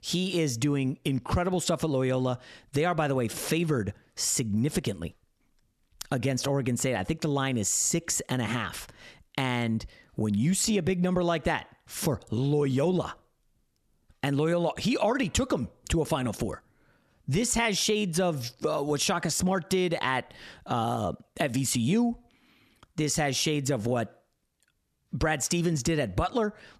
He is doing incredible stuff at Loyola. They are, by the way, favored significantly against Oregon State. I think the line is six and a half. And when you see a big number like that for Loyola, and Loyola, he already took them to a Final Four. This has shades of uh, what Shaka Smart did at uh, at VCU. This has shades of what Brad Stevens did at Butler.